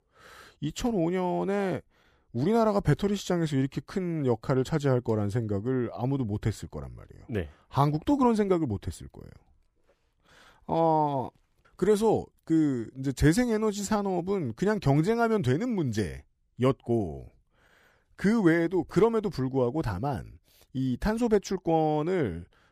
음. (2005년에) 우리나라가 배터리 시장에서 이렇게 큰 역할을 차지할 거란 생각을 아무도 못 했을 거란 말이에요 네. 한국도 그런 생각을 못 했을 거예요 어~ 그래서 그~ 이제 재생에너지 산업은 그냥 경쟁하면 되는 문제였고 그 외에도, 그럼에도 불구하고 다만, 이 탄소 배출권을